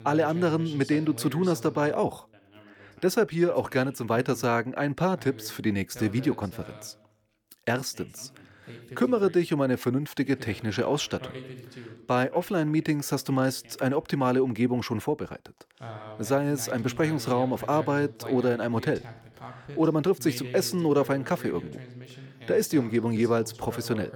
alle anderen, mit denen du zu tun hast, dabei auch. Deshalb hier auch gerne zum Weitersagen ein paar Tipps für die nächste Videokonferenz. Erstens. Kümmere dich um eine vernünftige technische Ausstattung. Bei Offline-Meetings hast du meist eine optimale Umgebung schon vorbereitet. Sei es ein Besprechungsraum auf Arbeit oder in einem Hotel. Oder man trifft sich zum Essen oder auf einen Kaffee irgendwo. Da ist die Umgebung jeweils professionell.